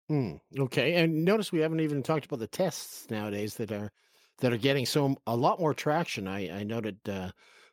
Mm, okay, and notice we haven't even talked about the tests nowadays that are that are getting so a lot more traction. I I noted uh,